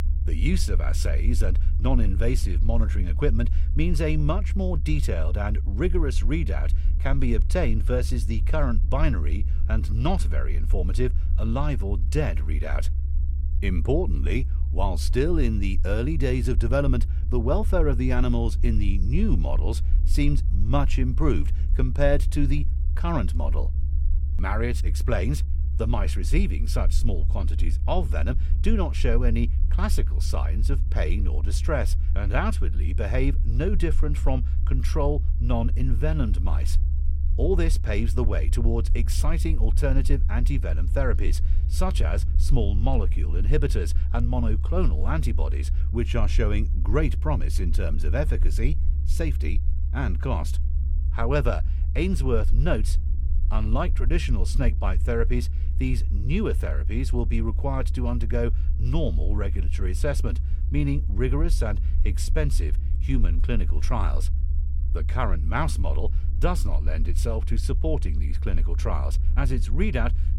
The use of assays and non invasive monitoring equipment means a much more detailed and rigorous readout can be obtained versus the current binary and not very informative alive or dead readout. Importantly, while still in the early days of development, the welfare of the animals in the new models seems much improved compared to the current model. Marriott explains. The mice receiving such small quantities of venom do not show any classical signs of pain or distress, and outwardly behave no different from control non envenomed mice. All this paves the way towards exciting alternative anti venom therapies, such as small molecule inhibitors and monoclonal antibodies, which are showing great promise in terms of efficacy, safety, and cost. However, Ainsworth notes. Unlike traditional snakebite therapies, these newer therapies will be required to undergo normal regulatory assessment, meaning rigorous and expensive human clinical trials. The current mouse model does not lend itself to supporting these clinical trials, as its readout